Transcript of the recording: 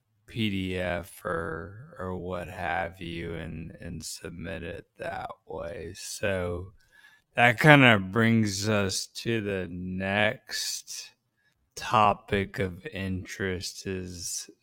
pdf or, or what have you and and submit it that way. So that kind of brings us to the next topic of interest is